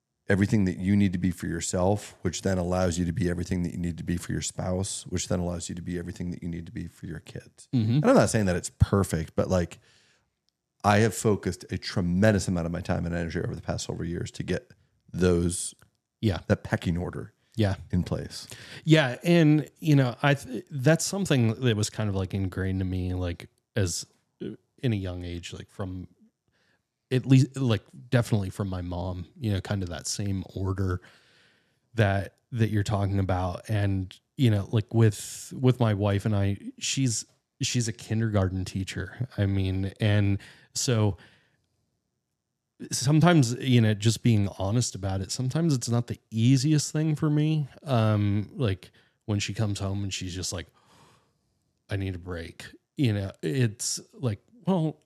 everything that you need to be for yourself which then allows you to be everything that you need to be for your spouse which then allows you to be everything that you need to be for your kids mm-hmm. and i'm not saying that it's perfect but like i have focused a tremendous amount of my time and energy over the past several years to get those yeah that pecking order yeah in place yeah and you know i th- that's something that was kind of like ingrained to in me like as in a young age like from at least like definitely from my mom you know kind of that same order that that you're talking about and you know like with with my wife and I she's she's a kindergarten teacher i mean and so sometimes you know just being honest about it sometimes it's not the easiest thing for me um like when she comes home and she's just like i need a break you know it's like well,